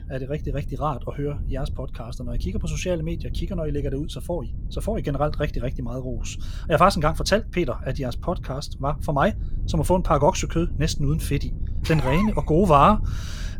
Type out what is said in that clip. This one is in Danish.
er det, rigtig, rigtig rart at høre jeres podcast, og når jeg kigger på sociale medier, kigger når I lægger det ud, så får I, så får I generelt rigtig, rigtig meget ros. Og jeg har faktisk engang fortalt Peter, at jeres podcast var for mig som har få en pakke oksekød næsten uden fedt i. Den rene og gode varer.